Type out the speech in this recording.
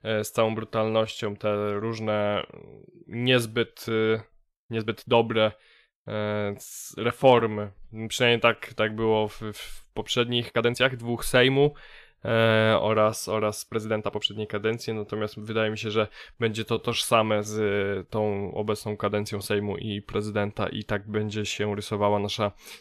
z całą brutalnością, te różne, niezbyt niezbyt dobre reformy. Przynajmniej tak, tak było w, w poprzednich kadencjach, dwóch sejmu oraz oraz prezydenta poprzedniej kadencji. Natomiast wydaje mi się, że będzie to tożsame z tą obecną kadencją Sejmu i prezydenta i tak będzie się rysowała nasza